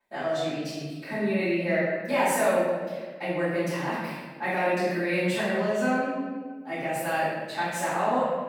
the lgbt community here yeah so i work in tech i got a degree in journalism i guess that checks out